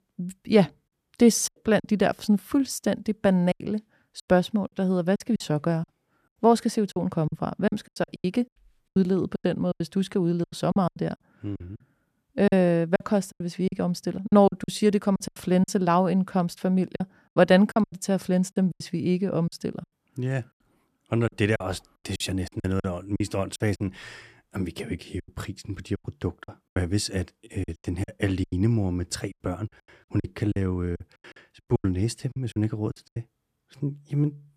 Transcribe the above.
ja, det er simpelthen de der sådan fuldstændig banale spørgsmål, der hedder, hvad skal vi så gøre? Hvor skal CO2'en komme fra? Hvem skal så ikke udlede på den måde, hvis du skal udlede så meget der? Mm-hmm. Øh, hvad koster det, hvis vi ikke omstiller? Når du siger, det kommer til at flænse lavindkomstfamilier. Hvordan kommer det til at flænse dem, hvis vi ikke omstiller? Ja, yeah. og når det der også, det synes jeg næsten er noget, der er mest råd vi kan jo ikke hæve prisen på de her produkter. Hvad hvis at øh, den her alene mor med tre børn, hun ikke kan lave øh, bolonæs til dem, hvis hun ikke har råd til det? Sådan, jamen,